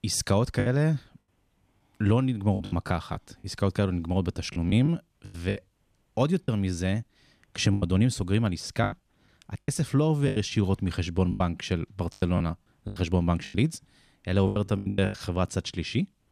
עסקאות כאלה לא נגמרות במכה אחת, עסקאות כאלה נגמרות בתשלומים, ועוד יותר מזה, כשמועדונים סוגרים על עסקה, הכסף לא עובר ישירות מחשבון בנק של ברצלונה לחשבון בנק של לידס, אלא עובר תמיד דרך חברת צד שלישי.